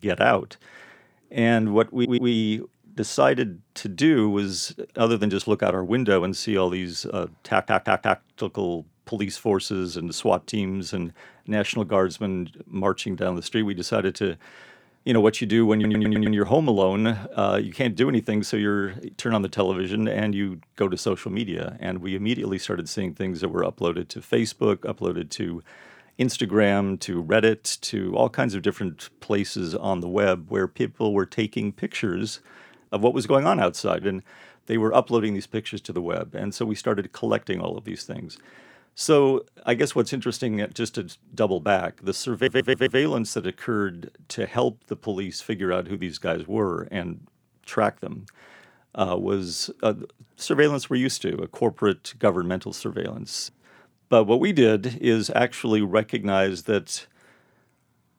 get out and what we Decided to do was other than just look out our window and see all these uh, tactical police forces and SWAT teams and National Guardsmen marching down the street. We decided to, you know, what you do when you're home alone, uh, you can't do anything, so you're, you turn on the television and you go to social media. And we immediately started seeing things that were uploaded to Facebook, uploaded to Instagram, to Reddit, to all kinds of different places on the web where people were taking pictures. Of what was going on outside. And they were uploading these pictures to the web. And so we started collecting all of these things. So I guess what's interesting, just to double back, the surveillance that occurred to help the police figure out who these guys were and track them uh, was a surveillance we're used to, a corporate governmental surveillance. But what we did is actually recognize that